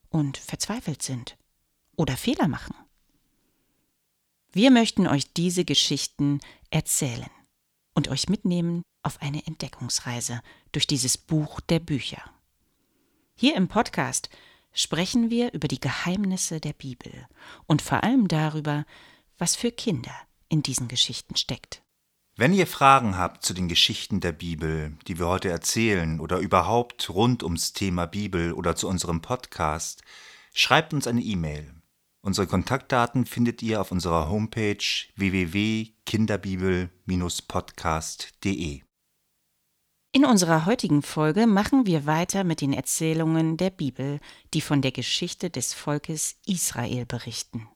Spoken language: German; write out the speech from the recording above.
und verzweifelt sind. Oder Fehler machen. Wir möchten euch diese Geschichten erzählen und euch mitnehmen auf eine Entdeckungsreise durch dieses Buch der Bücher. Hier im Podcast sprechen wir über die Geheimnisse der Bibel und vor allem darüber, was für Kinder in diesen Geschichten steckt. Wenn ihr Fragen habt zu den Geschichten der Bibel, die wir heute erzählen, oder überhaupt rund ums Thema Bibel oder zu unserem Podcast, schreibt uns eine E-Mail. Unsere Kontaktdaten findet ihr auf unserer Homepage www.kinderbibel-podcast.de. In unserer heutigen Folge machen wir weiter mit den Erzählungen der Bibel, die von der Geschichte des Volkes Israel berichten.